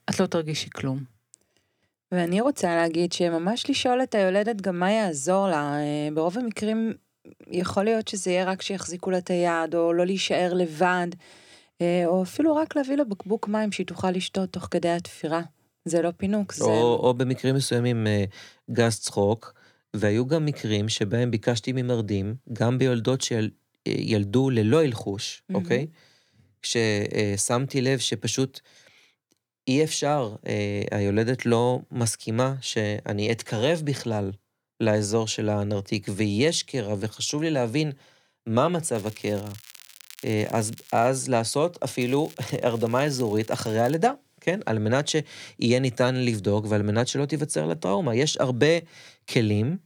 את לא תרגישי כלום. ואני רוצה להגיד שממש לשאול את היולדת גם מה יעזור לה. אה, ברוב המקרים יכול להיות שזה יהיה רק שיחזיקו לה את היד, או לא להישאר לבד, אה, או אפילו רק להביא לה בקבוק מים שהיא תוכל לשתות תוך כדי התפירה. זה לא פינוק, או, זה... או, או במקרים מסוימים אה, גז צחוק. והיו גם מקרים שבהם ביקשתי ממרדים, גם ביולדות שילדו ללא אלחוש, mm-hmm. אוקיי? כששמתי לב שפשוט אי אפשר, היולדת לא מסכימה שאני אתקרב בכלל לאזור של הנרתיק, ויש קרע, וחשוב לי להבין מה מצב הקרע, אז, אז לעשות אפילו הרדמה אזורית אחרי הלידה. כן? על מנת שיהיה ניתן לבדוק ועל מנת שלא תיווצר לטראומה. יש הרבה כלים